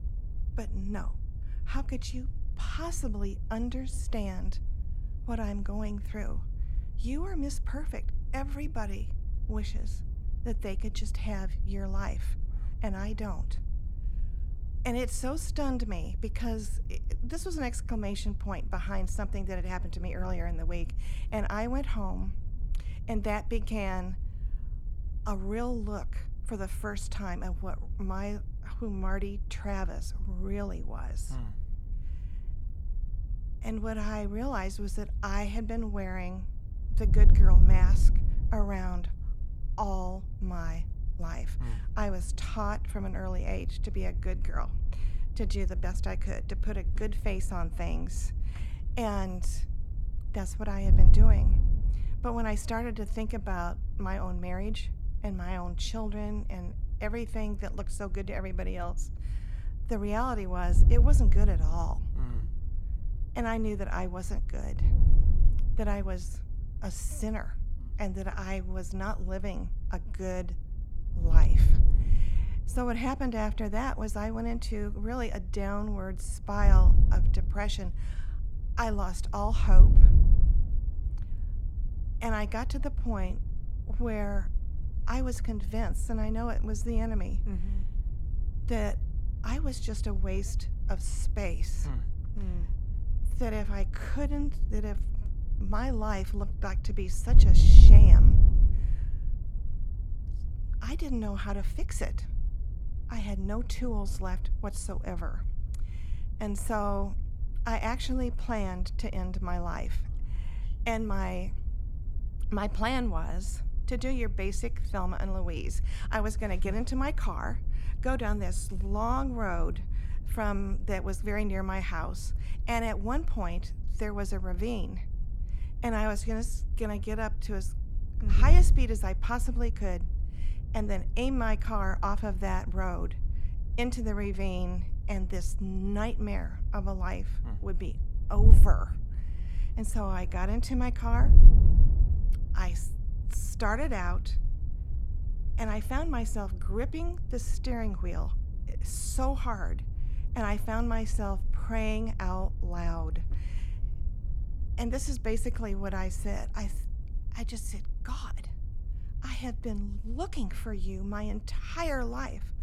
But no, how could you possibly understand what I'm going through? You are Miss Perfect. Everybody wishes that they could just have your life, and I don't. And it so stunned me, because it, this was an exclamation point behind something that had happened to me earlier in the week. And I went home, and that began a real look for the first time at what my, who Marty Travis really was. Hmm. And what I realized was that I had been wearing the good Girl mask around all my life mm. i was taught from an early age to be a good girl to do the best i could to put a good face on things and that's what i had been doing but when i started to think about my own marriage and my own children and everything that looked so good to everybody else the reality was it wasn't good at all mm. and i knew that i wasn't good that i was a sinner mm. and that i was not living a good Life. Mm. So, what happened after that was I went into really a downward spiral of depression. I lost all hope. And I got to the point where I was convinced, and I know it was the enemy, mm-hmm. that I was just a waste of space. Mm. Mm. That if I couldn't, that if my life looked like to be such a sham. I didn't know how to fix it. I had no tools left whatsoever, and so I actually planned to end my life. and my My plan was to do your basic Thelma and Louise. I was going to get into my car, go down this long road from that was very near my house, and at one point there was a ravine, and I was going to get up to as mm-hmm. high a speed as I possibly could. And then aim my car off of that road into the ravine, and this nightmare of a life mm. would be over. And so I got into my car, I started out, and I found myself gripping the steering wheel so hard. And I found myself praying out loud. And this is basically what I said I, I just said, God. I have been looking for you my entire life.